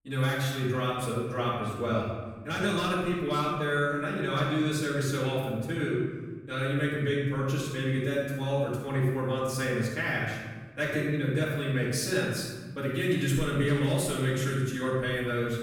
you know, actually drops a drop as well. And I know a lot of people out there, and I, you know, I do this every so often too. Uh, you make a big purchase, maybe get that twelve or twenty four months same as cash. That can, you know, definitely make sense. But again, you just want to be able to also make sure that you are paying those,